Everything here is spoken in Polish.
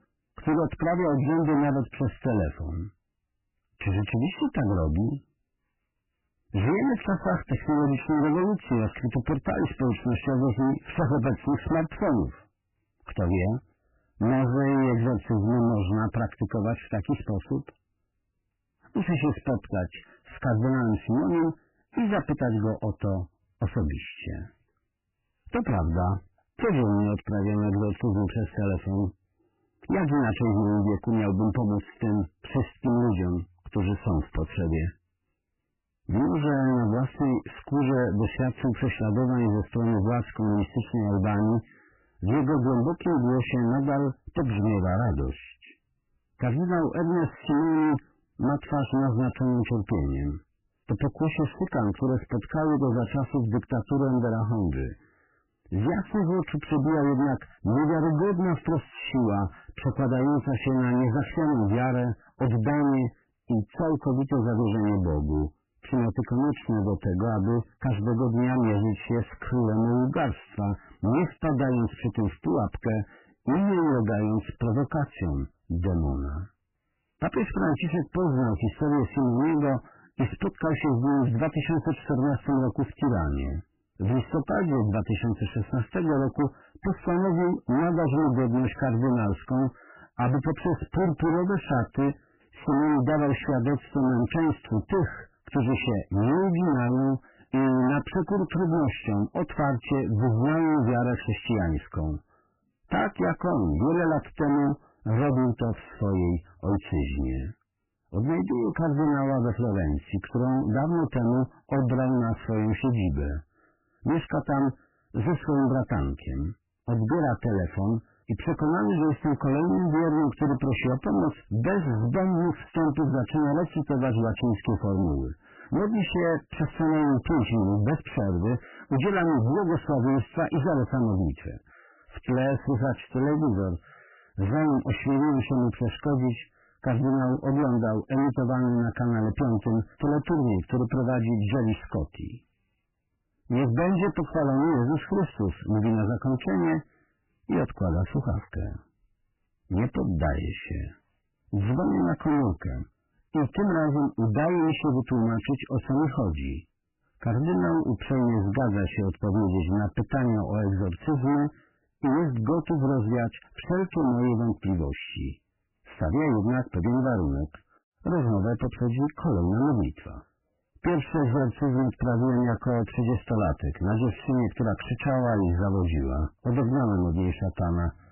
który odprawia obrzędy nawet przez telefon. Czy rzeczywiście tak robi? Żyjemy w czasach technologicznej rewolucji, rozkwitu portali społecznościowych i wszechobecnych smartfonów. Kto wie? Może i egzorcyzmy można praktykować w taki sposób? Muszę się spotkać z kardynałem Simonim i zapytać go o to osobiście. To prawda, codziennie odprawiam egzorcyzmy przez telefon. Jak inaczej w moim wieku miałbym pomóc tym wszystkim ludziom, którzy są w potrzebie? Mimo, że na własnej skórze doświadczył prześladowań ze strony władz komunistycznej Albanii, w jego głębokim głosie nadal pobrzmiewa radość. Kardynał Ernest Simoni ma twarz naznaczoną cierpieniem. To pokłosie szykan, które spotkały go za czasów dyktatury Envera Honży. Z jasnych oczu przebija jednak niewiarygodna wprost siła, przekładająca się na niezachwianą wiarę, oddanie i całkowite zawierzenie Bogu. Przymioty konieczne do tego, aby każdego dnia mierzyć się z królem ługarstwa, nie wpadając przy tym w pułapkę i nie ulegając prowokacjom demona. Papież Franciszek poznał historię Simoniego i spotkał się z nim w 2014 roku w Tiranie. W listopadzie 2016 roku postanowił nadać mu godność kardynalską, aby poprzez purpurowe szaty Simoni dawał świadectwo męczeństwu tych, Którzy się nie uginają i na przekór trudnościom otwarcie wyznają wiarę chrześcijańską. Tak jak on wiele lat temu robił to w swojej ojczyźnie. Odnajduje kardynała we Florencji, którą dawno temu obrał na swoją siedzibę. Mieszka tam ze swoim bratankiem. Odbiera telefon i przekonany, że jestem kolejnym wiernym, który prosi o pomoc, bez zbędnych wstępów zaczyna recytować łacińskie formuły. Modli się przez co najmniej pięć minut bez przerwy, udziela mi błogosławieństwa i zaleca modlitwę. W tle słychać telewizor. Zanim ośmieliłem się mu przeszkodzić, kardynał oglądał emitowany na kanale piątym teleturniej, który prowadzi Jerry Scotti. Niech będzie pochwalony Jezus Chrystus, mówi na zakończenie i odkłada słuchawkę. Nie poddaje się. Dzwonię na komórkę. I tym razem udaje mi się wytłumaczyć, o co mi chodzi. Kardynał uprzejmie zgadza się odpowiedzieć na pytania o egzorcyzmy i jest gotów rozwiać wszelkie moje wątpliwości. Stawia jednak pewien warunek. Rozmowę poprzedzi kolejna modlitwa. Pierwszy egzorcyzm odprawiłem jako trzydziestolatek na dziewczynie, która krzyczała i zawodziła. Odegnałem od niej szatana.